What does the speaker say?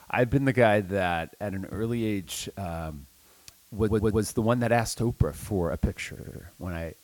I've been the guy that at an early age, um, was the one that asked Oprah for a picture when I